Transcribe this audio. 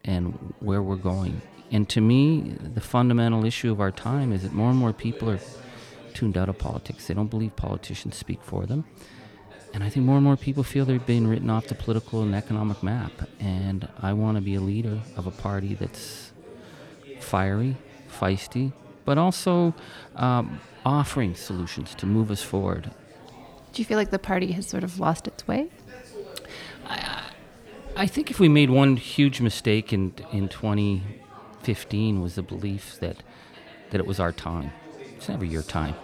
and where we're going. And to me, the fundamental issue of our time is that more and more people are tuned out of politics. They don't believe politicians speak for them. And I think more and more people feel they're being written off the political and economic map. And I want to be a leader of a party that's fiery, feisty, but also um, offering solutions to move us forward. Do you feel like the party has sort of lost its way? I... I- I think if we made one huge mistake in in 2015 was the belief that that it was our time. It's never your time.